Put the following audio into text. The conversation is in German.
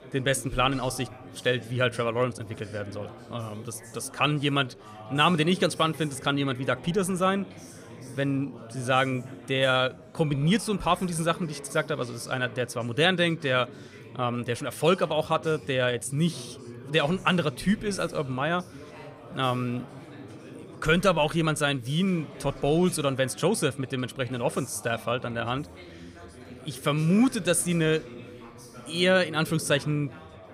den besten Plan in Aussicht stellt, wie halt Trevor Lawrence entwickelt werden soll. Ähm, das, das kann jemand, ein Name, den ich ganz spannend finde, das kann jemand wie Doug Peterson sein. Wenn sie sagen, der kombiniert so ein paar von diesen Sachen, die ich jetzt gesagt habe. Also, das ist einer, der zwar modern denkt, der, ähm, der schon Erfolg aber auch hatte, der jetzt nicht der auch ein anderer Typ ist als Urban Meyer. Ähm, könnte aber auch jemand sein wie ein Todd Bowles oder ein Vance Joseph mit dem entsprechenden Offense-Staff halt an der Hand. Ich vermute, dass sie eine eher, in Anführungszeichen,